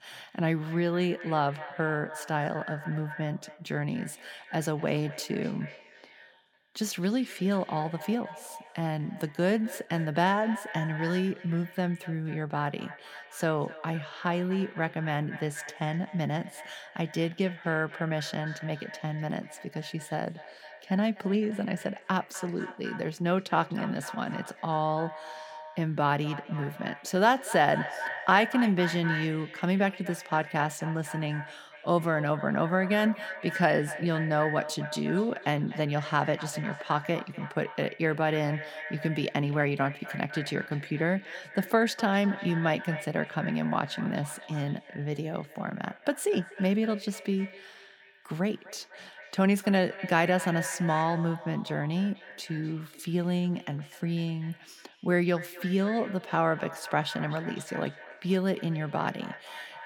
And I really love her style of movement journeys as a way to. Just really feel all the feels and the goods and the bads and really move them through your body. So, I highly recommend this 10 minutes. I did give her permission to make it 10 minutes because she said, Can I please? And I said, Absolutely. There's no talking in this one. It's all. Embodied movement. So that said, I can envision you coming back to this podcast and listening over and over and over again because you'll know what to do and then you'll have it just in your pocket. You can put an earbud in, you can be anywhere, you don't have to be connected to your computer. The first time you might consider coming and watching this in video format, but see, maybe it'll just be. Great. Tony's going to guide us on a small movement journey to feeling and freeing, where you'll feel the power of expression and release. You'll like feel it in your body